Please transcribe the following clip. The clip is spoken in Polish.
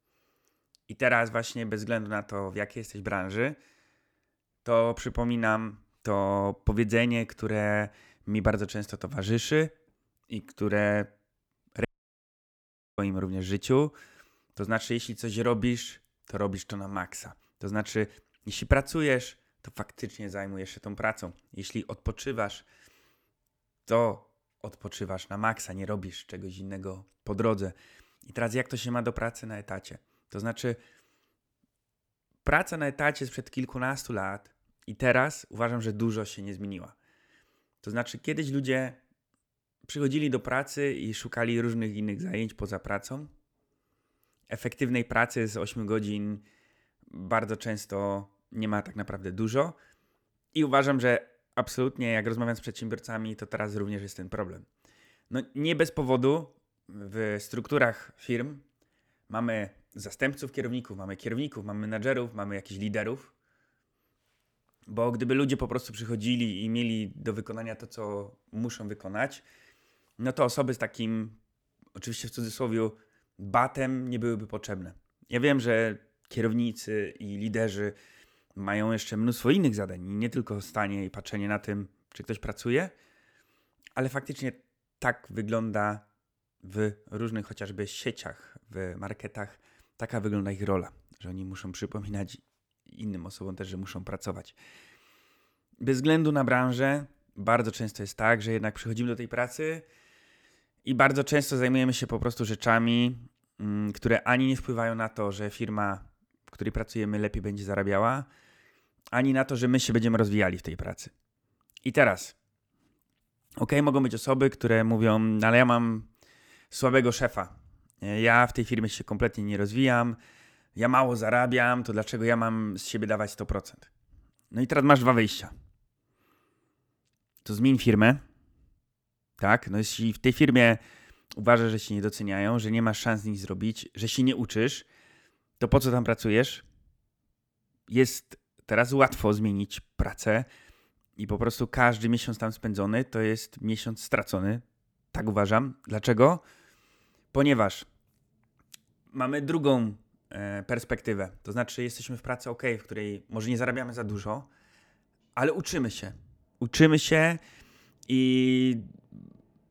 I teraz właśnie bez względu na to, w jakiej jesteś branży, to przypominam to powiedzenie, które mi bardzo często towarzyszy i które rekomenduję swoim również życiu. To znaczy, jeśli coś robisz, to robisz to na maksa. To znaczy, jeśli pracujesz, to faktycznie zajmujesz się tą pracą. Jeśli odpoczywasz, to odpoczywasz na maksa, nie robisz czegoś innego po drodze. I teraz, jak to się ma do pracy na etacie? To znaczy, praca na etacie sprzed kilkunastu lat. I teraz uważam, że dużo się nie zmieniło. To znaczy, kiedyś ludzie przychodzili do pracy i szukali różnych innych zajęć poza pracą. Efektywnej pracy z 8 godzin bardzo często nie ma tak naprawdę dużo. I uważam, że absolutnie, jak rozmawiam z przedsiębiorcami, to teraz również jest ten problem. No Nie bez powodu w strukturach firm mamy zastępców kierowników, mamy kierowników, mamy menadżerów, mamy jakichś liderów. Bo gdyby ludzie po prostu przychodzili i mieli do wykonania to, co muszą wykonać, no to osoby z takim, oczywiście, w cudzysłowie, batem nie byłyby potrzebne. Ja wiem, że kierownicy i liderzy mają jeszcze mnóstwo innych zadań, I nie tylko stanie i patrzenie na tym, czy ktoś pracuje, ale faktycznie tak wygląda w różnych chociażby sieciach, w marketach, taka wygląda ich rola, że oni muszą przypominać. Innym osobom też, że muszą pracować. Bez względu na branżę, bardzo często jest tak, że jednak przychodzimy do tej pracy i bardzo często zajmujemy się po prostu rzeczami, które ani nie wpływają na to, że firma, w której pracujemy, lepiej będzie zarabiała, ani na to, że my się będziemy rozwijali w tej pracy. I teraz, ok, mogą być osoby, które mówią, no, ale ja mam słabego szefa. Ja w tej firmie się kompletnie nie rozwijam ja mało zarabiam, to dlaczego ja mam z siebie dawać 100%? No i teraz masz dwa wyjścia. To zmień firmę. Tak? No jeśli w tej firmie uważasz, że się nie doceniają, że nie masz szans nic zrobić, że się nie uczysz, to po co tam pracujesz? Jest teraz łatwo zmienić pracę i po prostu każdy miesiąc tam spędzony to jest miesiąc stracony. Tak uważam. Dlaczego? Ponieważ mamy drugą perspektywę. To znaczy jesteśmy w pracy okej, okay, w której może nie zarabiamy za dużo, ale uczymy się. Uczymy się i